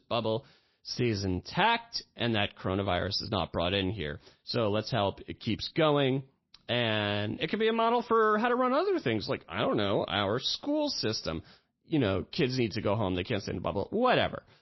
bubble stays intact and that coronavirus is not brought in here. So let's help. It keeps going and it could be a model for how to run other things like, I don't know, our school system. You know, kids need to go home. They can't stay in the bubble. Whatever.